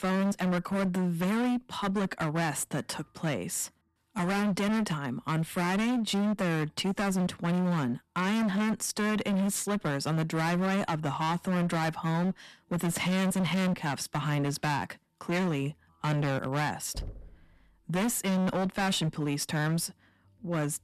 and record the very public arrest that took place. Around dinnertime on Friday, June 3rd, 2021, Ian Hunt stood in his slippers on the driveway of the Hawthorne Drive home with his hands in handcuffs behind his back, clearly under arrest. This, in old fashioned police terms, was